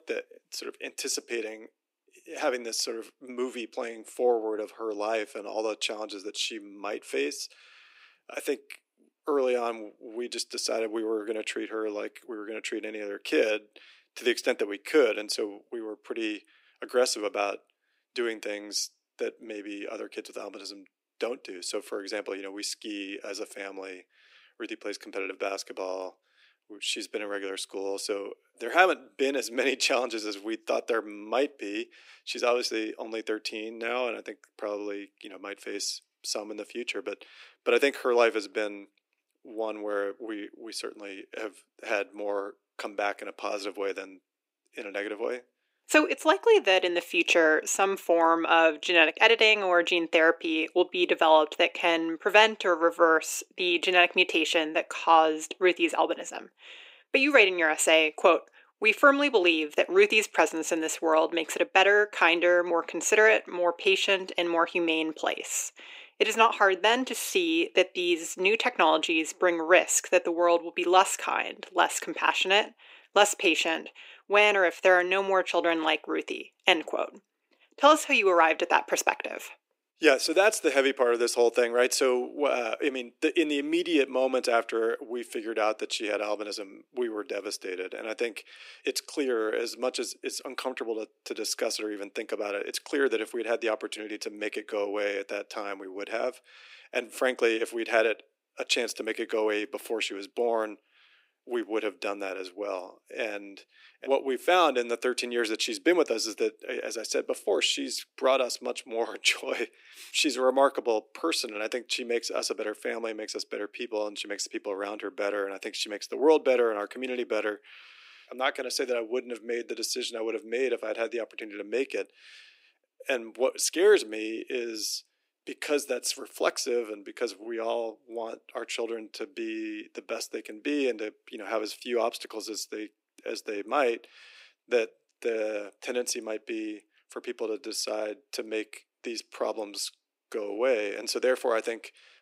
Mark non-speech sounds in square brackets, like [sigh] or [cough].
that sort of anticipating having this sort of movie playing forward of her life and all the challenges that she might face. I think early on, we just decided we were going to treat her like we were going to treat any other kid to the extent that we could. And so we were pretty aggressive about doing things that maybe other kids with albinism don't do so for example you know we ski as a family ruthie plays competitive basketball she's been in regular school so there haven't been as many challenges as we thought there might be she's obviously only 13 now and i think probably you know might face some in the future but but i think her life has been one where we we certainly have had more come back in a positive way than in a negative way so it's likely that in the future some form of genetic editing or gene therapy will be developed that can prevent or reverse the genetic mutation that caused ruthie's albinism but you write in your essay quote we firmly believe that ruthie's presence in this world makes it a better kinder more considerate more patient and more humane place it is not hard then to see that these new technologies bring risk that the world will be less kind less compassionate less patient when or if there are no more children like ruthie end quote tell us how you arrived at that perspective yeah so that's the heavy part of this whole thing right so uh, i mean the, in the immediate moment after we figured out that she had albinism we were devastated and i think it's clear as much as it's uncomfortable to, to discuss it or even think about it it's clear that if we'd had the opportunity to make it go away at that time we would have and frankly if we'd had it, a chance to make it go away before she was born we would have done that as well. And what we found in the 13 years that she's been with us is that, as I said before, she's brought us much more joy. [laughs] she's a remarkable person. And I think she makes us a better family, makes us better people, and she makes the people around her better. And I think she makes the world better and our community better. I'm not going to say that I wouldn't have made the decision I would have made if I'd had the opportunity to make it. And what scares me is because that's reflexive and because we all want our children to be the best they can be and to you know, have as few obstacles as they, as they might that the tendency might be for people to decide to make these problems go away and so therefore i think